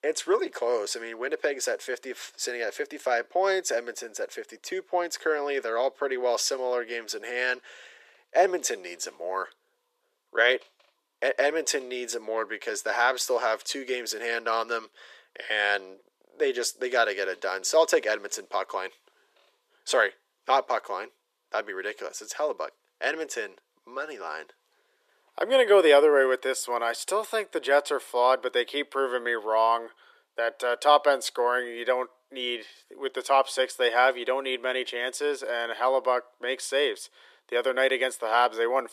It's really close. I mean, Winnipeg is at 50, sitting at 55 points. Edmonton's at 52 points currently. They're all pretty well similar games in hand. Edmonton needs it more, right? Edmonton needs it more because the Habs still have two games in hand on them and they just, they got to get it done. So I'll take Edmonton puck line. Sorry, not puck line. That'd be ridiculous. It's Hellebuck Edmonton money line. I'm going to go the other way with this one. I still think the Jets are flawed, but they keep proving me wrong. That uh, top-end scoring, you don't need, with the top six they have, you don't need many chances, and Hellebuck makes saves. The other night against the Habs, they